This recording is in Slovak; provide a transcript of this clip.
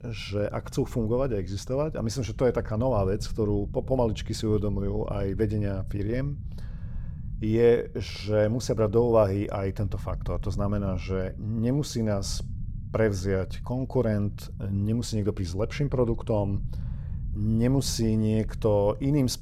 že ak chcú fungovať a existovať, a myslím, že to je taká nová vec, ktorú pomaličky si uvedomujú aj vedenia firiem, je, že musia brať do úvahy aj tento faktor. To znamená, že nemusí nás prevziať konkurent, nemusí niekto prísť s lepším produktom, nemusí niekto iným